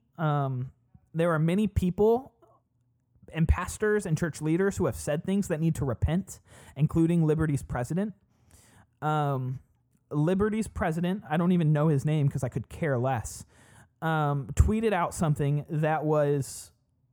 there are many people. And pastors and church leaders who have said things that need to repent, including Liberty's president. Um, Liberty's president—I don't even know his name because I could care less—tweeted um, out something that was